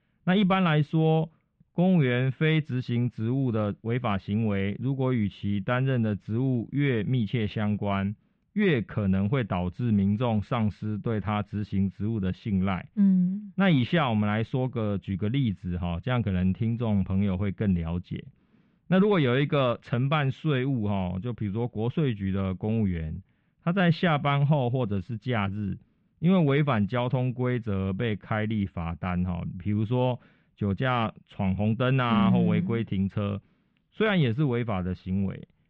那一般来说，公务员非执行职务的违法行为，如果与其担任的职务越密切相关，越可能会导致民众丧失对他执行职务的信赖。嗯，那以下我们来说个举个例子哈，这样可能听众朋友会更了解。那如果有一个承办税务哈、哦，就比如说国税局的公务员，他在下班后或者是假日，因为违反交通规则被开立罚单哈，比如说酒驾、闯红灯啊，或违规停车、嗯，虽然也是违法的行为